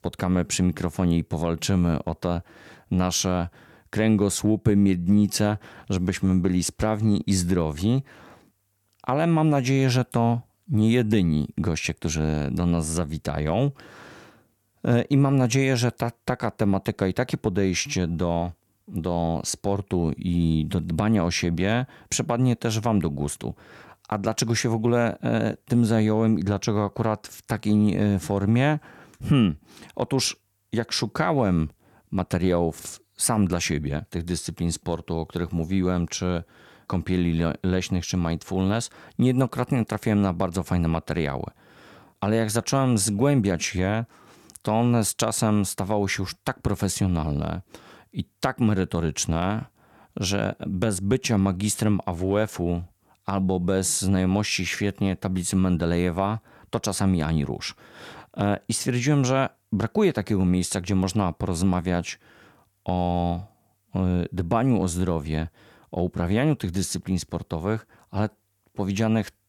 przy mikrofonie i powalczymy o te nasze kręgosłupy, miednice, żebyśmy byli sprawni i zdrowi. Ale mam nadzieję, że to nie jedyni goście, którzy do nas zawitają. I mam nadzieję, że ta, taka tematyka i takie podejście do, do sportu i do dbania o siebie przepadnie też wam do gustu. A dlaczego się w ogóle tym zająłem i dlaczego akurat w takiej formie? Hmm. Otóż jak szukałem materiałów sam dla siebie, tych dyscyplin sportu, o których mówiłem, czy kąpieli leśnych, czy mindfulness, niejednokrotnie trafiłem na bardzo fajne materiały. Ale jak zacząłem zgłębiać je... To one z czasem stawało się już tak profesjonalne i tak merytoryczne, że bez bycia magistrem AWF-u albo bez znajomości świetnie tablicy Mendelejewa, to czasami ani rusz. I stwierdziłem, że brakuje takiego miejsca, gdzie można porozmawiać o dbaniu o zdrowie, o uprawianiu tych dyscyplin sportowych, ale powiedzianych